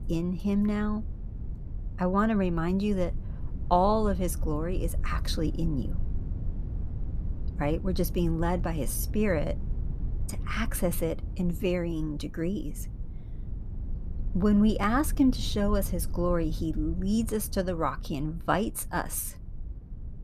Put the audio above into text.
in Him now, I want to remind you that all of His glory is actually in you. Right? We're just being led by his spirit to access it in varying degrees. When we ask him to show us his glory, he leads us to the rock. He invites us